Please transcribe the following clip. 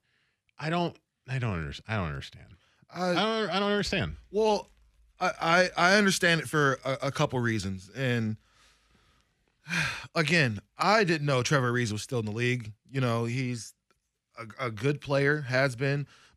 I don't. I don't under- I don't understand. Uh, I, don't, I don't understand. Well, I, I, I understand it for a, a couple reasons and. Again, I didn't know Trevor Ariza was still in the league. You know, he's a, a good player, has been,